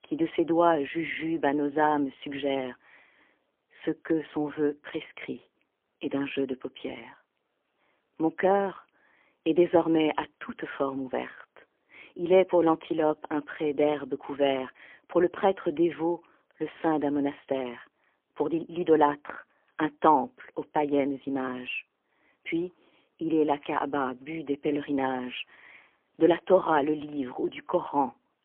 Qui de ses doigts jujube à nos âmes suggère, Ce que son vœu prescrit est d'un jeu de paupières. Mon cœur est désormais à toute forme ouverte. Il est pour l'antilope un pré d'herbe couvert, Pour le prêtre dévot, le saint d'un monastère, pour l'idolâtre, un temple aux païennes images. Puis il est la Kaaba, but des pèlerinages, De la Torah le livre, ou du Coran,